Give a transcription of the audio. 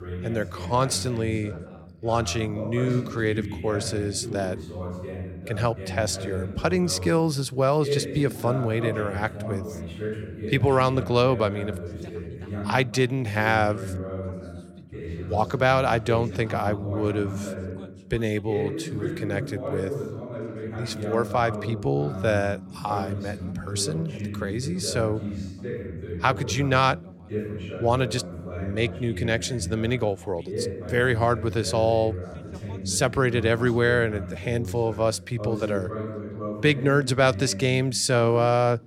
And they're constantly launching new creative courses that. Can help test your putting skills as well as just be a fun way to interact with people around the globe. I mean, if I didn't have walkabout, I don't think I would have been able to have connected with at least four or five people that I met in person at the crazy. So, how could you not want to just make new connections in the mini golf world? It's very hard with this all. Separated everywhere, and a handful of us people that are big nerds about this game. So, uh,